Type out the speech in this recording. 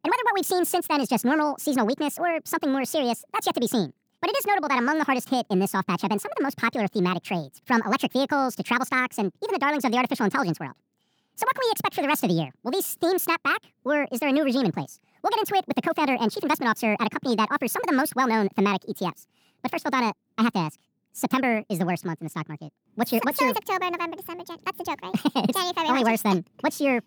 and whether what we've seen since then is just normal seasonal weakness or something more serious that's yet to be seen but it is notable that among the hardest hit in this soft patch have been some of the most popular thematic trades from electric vehicles to travel stocks and even the darlings of the artificial intelligence world so what can we expect for the rest of the year will these themes snap back or is there a new regime in place we'll get into it with the co-founder and chief investment officer at a company that offers some of the most well-known thematic etfs but first of all donna i have to ask September is the worst month in the stock market. What's your so, what's so your, is October, November, December, Jan- that's the joke, right? January, February only March, worse than. Yeah. What's your